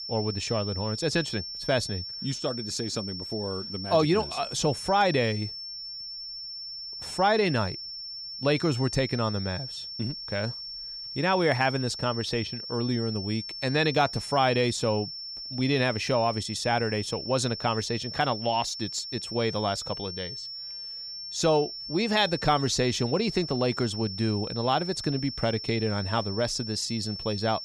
or with the Charlotte Hornets? That's interesting. It's fascinating. You started to say something before the match. Oh, you don't. Know, uh, so Friday, Friday night, Lakers were taking on the Mavs. Mm-hmm. Okay. You know, we were having this conversation earlier in the week, and then it got to Friday, so we didn't have a show. Obviously, Saturday, so it wasn't a conversation. It kind of lost its its way the last couple of days. So we've had the conversation. What do you think the Lakers would do? And a lot of it's going to be predicated on how the rest of this season plays out.